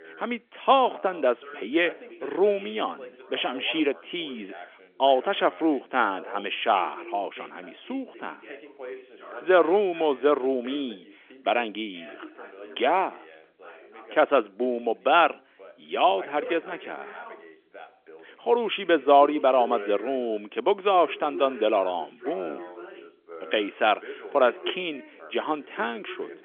همی تاختند از پی رومیان به شمشیر تیز آتش افروختند همه شهرهاشان همی سوختند ز روم و ز رومی برانگیخت گرد کس از بوم و بر یاد هرگز نکرد خروشی به زاری برآمد ز روم که بگذاشتند آن دلاران بوم به قیصر پر از کین جهان تنگ شد